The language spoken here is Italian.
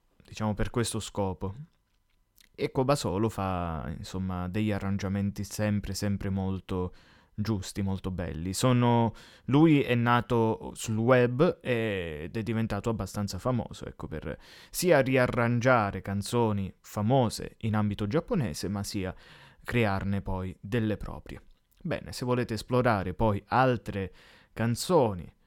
diciamo, per questo scopo. E Koba solo fa, insomma, degli arrangiamenti sempre, sempre molto giusti molto belli sono... lui è nato sul web ed è diventato abbastanza famoso ecco per sia riarrangiare canzoni famose in ambito giapponese ma sia crearne poi delle proprie bene se volete esplorare poi altre canzoni